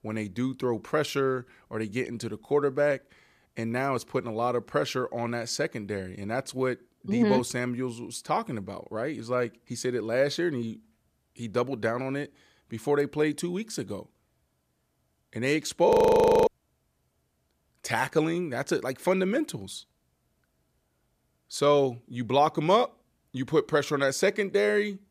when they do throw pressure or they get into the quarterback and now it's putting a lot of pressure on that secondary and that's what mm-hmm. debo samuels was talking about right he's like he said it last year and he he doubled down on it before they played two weeks ago and they exposed tackling that's it, like fundamentals so you block them up you put pressure on that secondary